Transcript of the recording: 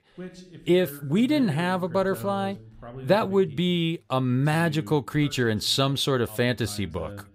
if we didn't have a butterfly, that would be a magical creature in some sort of fantasy book.